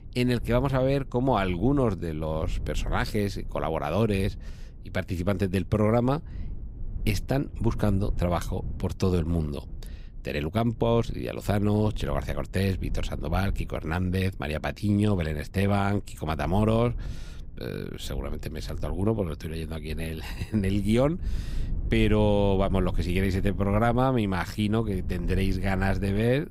en el que vamos a ver cómo algunos de los personajes, colaboradores y participantes del programa están buscando trabajo por todo el mundo. Terelu Campos, Lidia Lozano, Chelo García Cortés, Víctor Sandoval, Kiko Hernández, María Patiño, Belén Esteban, Kiko Matamoros. Eh, seguramente me salto alguno porque lo estoy leyendo aquí en el, en el guión. Pero vamos, los que queréis este programa, me imagino que tendréis ganas de ver